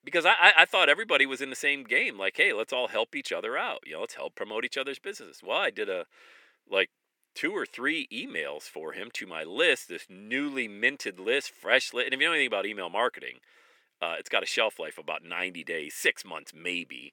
because I I thought everybody was in the same game. Like, hey, let's all help each other out. You know, let's help promote each other's business. Well, I did a like two or three emails for him to my list, this newly minted list, fresh list. And if you know anything about email marketing, uh, it's got a shelf life of about ninety days, six months maybe